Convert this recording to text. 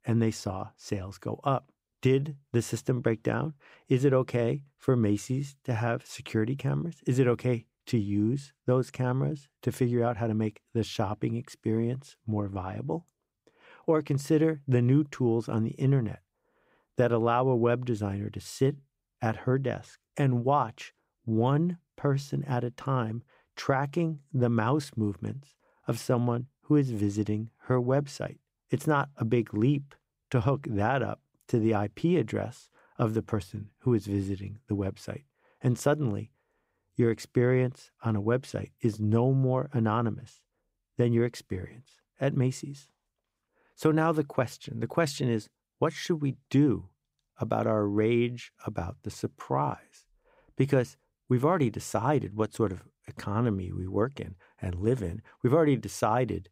and they saw sales go up did the system break down is it okay for Macy's to have security cameras is it okay to use those cameras to figure out how to make the shopping experience more viable? Or consider the new tools on the internet that allow a web designer to sit at her desk and watch one person at a time tracking the mouse movements of someone who is visiting her website. It's not a big leap to hook that up to the IP address of the person who is visiting the website. And suddenly, your experience on a website is no more anonymous than your experience at Macy's. So, now the question the question is what should we do about our rage about the surprise? Because we've already decided what sort of economy we work in and live in. We've already decided